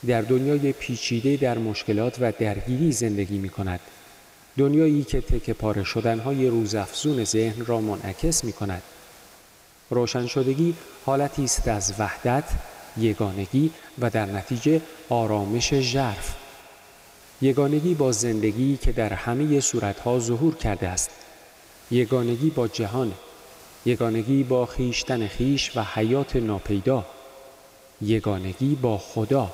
در دنیای پیچیده در مشکلات و درگیری زندگی می کند. دنیایی که تک پاره شدنهای روزافزون ذهن را منعکس می کند. روشن شدگی حالتی است از وحدت، یگانگی و در نتیجه آرامش ژرف. یگانگی با زندگی که در همه صورتها ظهور کرده است. یگانگی با جهان، یگانگی با خیشتن خیش و حیات ناپیدا، یگانگی با خدا